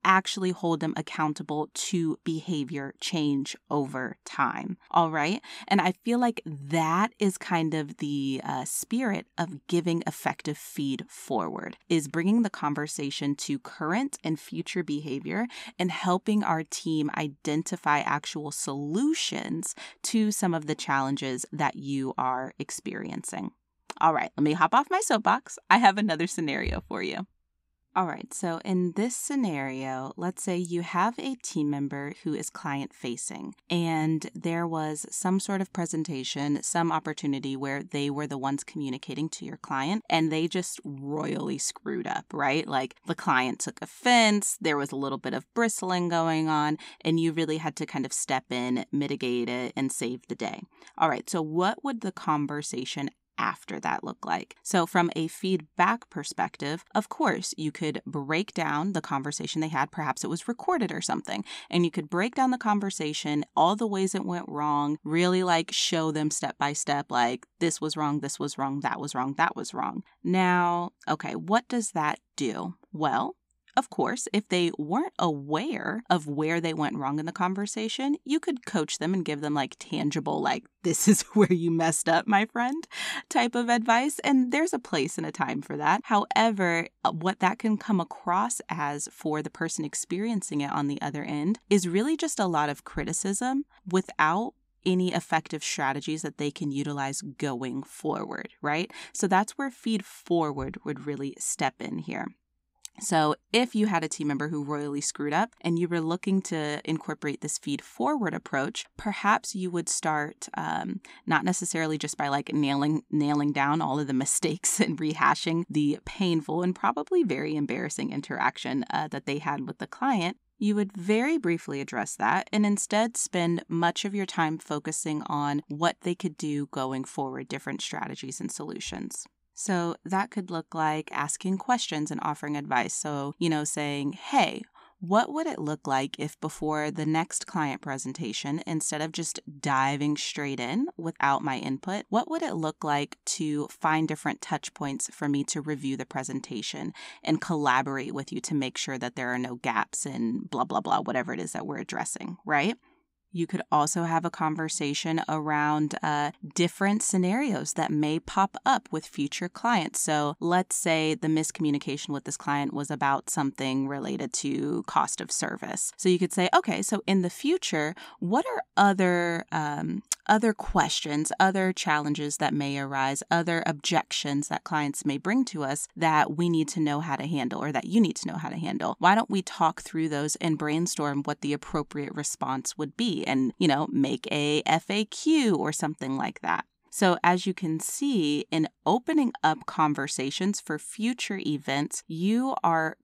actually hold them accountable to behavior change over time. All right. And I feel like that is kind of the uh, spirit of giving effective feed forward. Is bringing the conversation to current and future behavior and helping our team identify actual solutions to some of the challenges that you are experiencing. All right, let me hop off my soapbox. I have another scenario for you. All right, so in this scenario, let's say you have a team member who is client facing, and there was some sort of presentation, some opportunity where they were the ones communicating to your client, and they just royally screwed up, right? Like the client took offense, there was a little bit of bristling going on, and you really had to kind of step in, mitigate it, and save the day. All right, so what would the conversation? After that, look like. So, from a feedback perspective, of course, you could break down the conversation they had. Perhaps it was recorded or something. And you could break down the conversation, all the ways it went wrong, really like show them step by step like this was wrong, this was wrong, that was wrong, that was wrong. Now, okay, what does that do? Well, of course, if they weren't aware of where they went wrong in the conversation, you could coach them and give them like tangible, like this is where you messed up, my friend. Type of advice, and there's a place and a time for that. However, what that can come across as for the person experiencing it on the other end is really just a lot of criticism without any effective strategies that they can utilize going forward, right? So that's where feed forward would really step in here so if you had a team member who royally screwed up and you were looking to incorporate this feed forward approach perhaps you would start um, not necessarily just by like nailing nailing down all of the mistakes and rehashing the painful and probably very embarrassing interaction uh, that they had with the client you would very briefly address that and instead spend much of your time focusing on what they could do going forward different strategies and solutions so, that could look like asking questions and offering advice. So, you know, saying, Hey, what would it look like if before the next client presentation, instead of just diving straight in without my input, what would it look like to find different touch points for me to review the presentation and collaborate with you to make sure that there are no gaps and blah, blah, blah, whatever it is that we're addressing, right? You could also have a conversation around uh, different scenarios that may pop up with future clients. So let's say the miscommunication with this client was about something related to cost of service. So you could say, okay, so in the future, what are other um, other questions, other challenges that may arise, other objections that clients may bring to us that we need to know how to handle or that you need to know how to handle. Why don't we talk through those and brainstorm what the appropriate response would be and, you know, make a FAQ or something like that? So, as you can see in opening up conversations for future events, you are